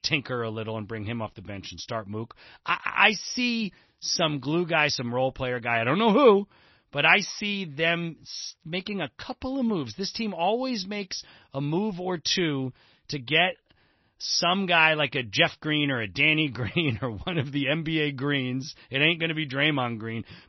tinker a little and bring him off the bench and start Mook. I, I see. Some glue guy, some role player guy. I don't know who, but I see them making a couple of moves. This team always makes a move or two to get some guy like a Jeff Green or a Danny Green or one of the NBA Greens. It ain't going to be Draymond Green,